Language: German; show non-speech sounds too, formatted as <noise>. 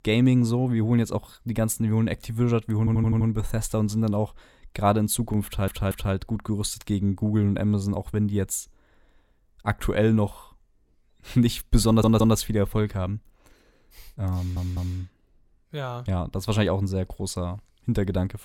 Gaming so, wir holen jetzt auch die ganzen, wir holen Activision, wir holen Bethesda und sind dann auch gerade in Zukunft halt gut gerüstet gegen Google und Amazon, auch wenn die jetzt aktuell noch nicht besonders viel Erfolg haben. <laughs> ähm. Ja. ja, das ist wahrscheinlich auch ein sehr großer Hintergedanke